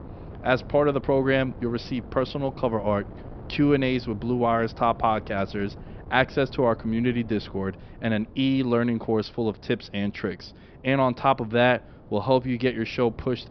As part of the program, you'll receive personal cover art, Q&As with Blue Wire's top podcasters, Access to our community Discord and an e learning course full of tips and tricks. And on top of that, we'll help you get your show pushed